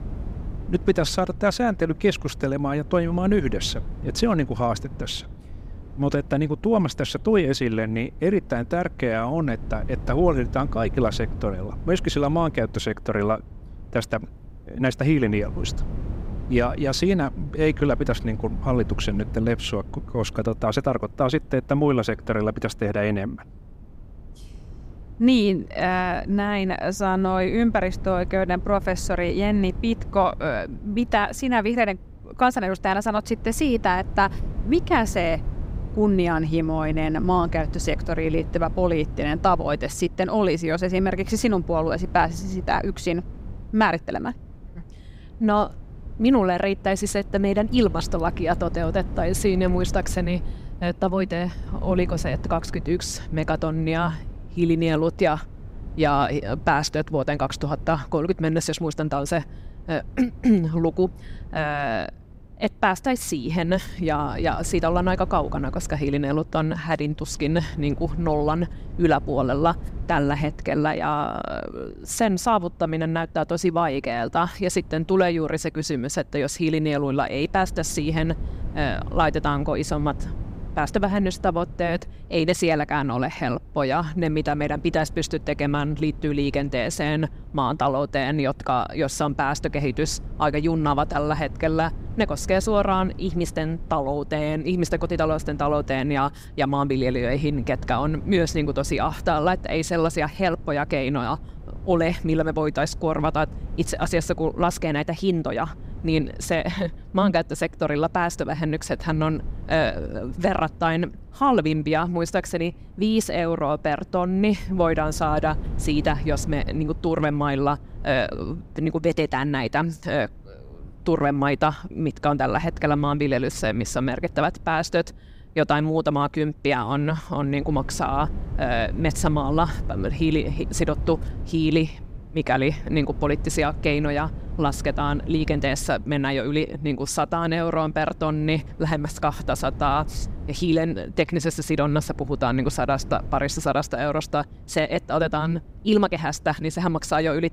nyt pitäisi saada tämä sääntely keskustelemaan ja toimimaan yhdessä, Että se on niin haaste tässä. Mutta että niin kuin Tuomas tässä toi esille, niin erittäin tärkeää on, että, että huolehditaan kaikilla sektoreilla, myöskin sillä maankäyttösektorilla tästä, näistä hiilinieluista. Ja, ja siinä ei kyllä pitäisi niin kuin hallituksen nyt lepsua, koska tota, se tarkoittaa sitten, että muilla sektorilla pitäisi tehdä enemmän. Niin, näin sanoi ympäristöoikeuden professori Jenni Pitko. Mitä sinä vihreiden kansanedustajana sanot sitten siitä, että mikä se kunnianhimoinen maankäyttösektoriin liittyvä poliittinen tavoite sitten olisi, jos esimerkiksi sinun puolueesi pääsisi sitä yksin määrittelemään. Mm. No, minulle riittäisi se, että meidän ilmastolakia toteutettaisiin ja muistaakseni tavoite oliko se, että 21 megatonnia hiilinielut ja, ja päästöt vuoteen 2030 mennessä, jos muistan tällaisen se äh, äh, luku. Äh, että päästäisiin siihen, ja, ja siitä ollaan aika kaukana, koska hiilinielut on hädintuskin niin kuin nollan yläpuolella tällä hetkellä, ja sen saavuttaminen näyttää tosi vaikealta, ja sitten tulee juuri se kysymys, että jos hiilinieluilla ei päästä siihen, laitetaanko isommat päästövähennystavoitteet, ei ne sielläkään ole helppoja. Ne, mitä meidän pitäisi pystyä tekemään, liittyy liikenteeseen, maantalouteen, jotka, jossa on päästökehitys aika junnaava tällä hetkellä. Ne koskee suoraan ihmisten talouteen, ihmisten kotitalousten talouteen ja, ja maanviljelijöihin, ketkä on myös niin kuin tosi ahtaalla, että ei sellaisia helppoja keinoja ole, millä me voitaisiin korvata itse asiassa, kun laskee näitä hintoja niin se maankäyttösektorilla päästövähennykset on ö, verrattain halvimpia, muistaakseni 5 euroa per tonni voidaan saada siitä, jos me niinku, turvemailla, ö, niinku vetetään näitä ö, turvemaita, mitkä on tällä hetkellä maanviljelyssä, missä on merkittävät päästöt. Jotain muutamaa kymppiä on, on niinku, maksaa ö, metsämaalla hiili, hi, sidottu hiili mikäli niin poliittisia keinoja lasketaan liikenteessä, mennään jo yli niinku 100 euroon per tonni, lähemmäs 200 ja hiilen teknisessä sidonnassa puhutaan niinku parissa sadasta eurosta. Se, että otetaan ilmakehästä, niin sehän maksaa jo yli